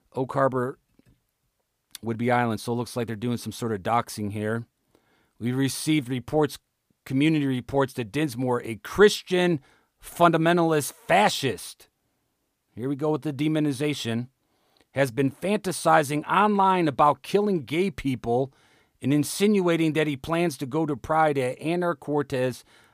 Oak Harbor, Woodby Island. So it looks like they're doing some sort of doxing here. We received reports, community reports that Dinsmore, a Christian fundamentalist fascist. Here we go with the demonization, has been fantasizing online about killing gay people and insinuating that he plans to go to Pride at Anar Cortez